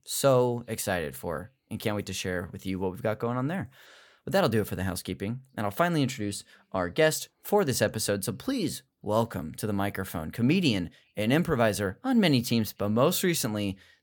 so excited for and can't wait to share with you what we've got going on there. But that'll do it for the housekeeping. And I'll finally introduce our guest for this episode. So please welcome to the microphone comedian and improviser on many teams but most recently